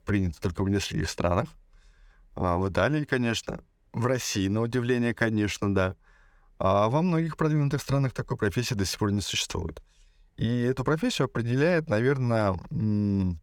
принята только в нескольких странах. А в Италии, конечно. В России, на удивление, конечно, да. А во многих продвинутых странах такой профессии до сих пор не существует. И эту профессию определяет,